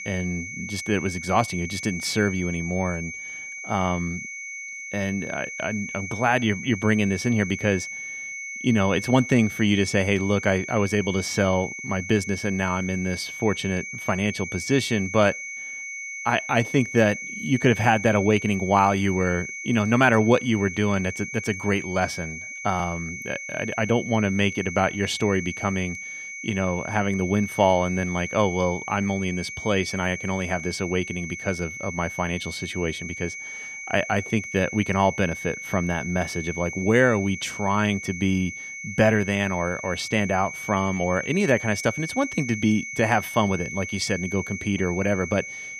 and just that it was exhausting, it just didn't serve you anymore and um and I, i'm glad you're, you're bringing this in here because you know it's one thing for you to say hey look i, I was able to sell my business and now i'm in this fortunate financial position but I, I think that you could have had that awakening while you were you know no matter what you were doing that's a, that's a great lesson um, I, I don't want to make it about your story becoming you know, having the windfall and then like, oh well, I'm only in this place and I can only have this awakening because of, of my financial situation because I, I think that we can all benefit from that message of like where are we trying to be better than or or stand out from or any of that kind of stuff. And it's one thing to be to have fun with it, like you said, and to go compete or whatever. But